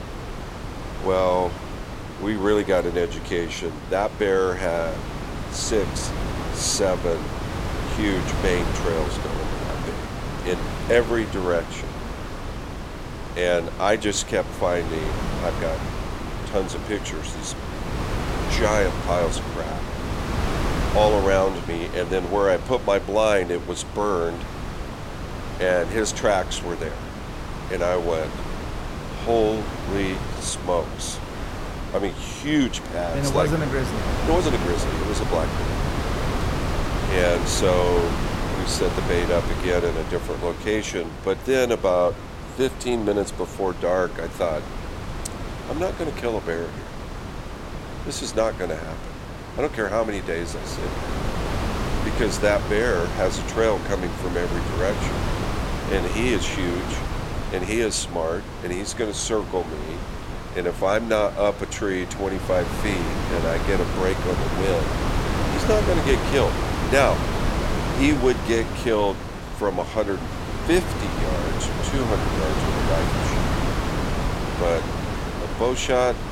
Well, we really got an education. That bear had six, seven huge main trails going to that bait. Every direction. And I just kept finding I've got tons of pictures, these giant piles of crap all around me. And then where I put my blind, it was burned, and his tracks were there. And I went, Holy smokes. I mean, huge pads. And it like, wasn't a grizzly. It wasn't a grizzly. It was a black bear. And so. We set the bait up again in a different location. But then, about 15 minutes before dark, I thought, I'm not going to kill a bear here. This is not going to happen. I don't care how many days I sit here because that bear has a trail coming from every direction. And he is huge and he is smart and he's going to circle me. And if I'm not up a tree 25 feet and I get a break on the wind, he's not going to get killed. Now, he would get killed from 150 yards or 200 yards with a rifle shot but a bow shot